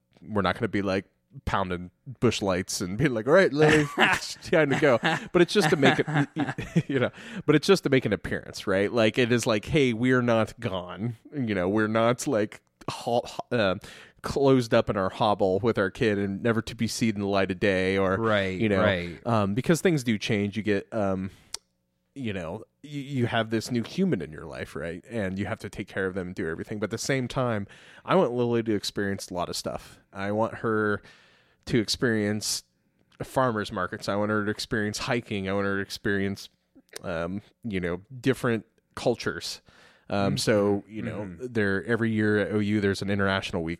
we're not going to be like pounding bush lights and being like all right right, let's time to go but it's just to make it you know but it's just to make an appearance right like it is like hey we're not gone you know we're not like ha- ha- uh, closed up in our hobble with our kid and never to be seen in the light of day or right, you know right. um, because things do change you get um, you know you have this new human in your life right and you have to take care of them and do everything but at the same time i want lily to experience a lot of stuff i want her to experience farmers markets i want her to experience hiking i want her to experience um you know different cultures um mm-hmm. so you know mm-hmm. they every year at ou there's an international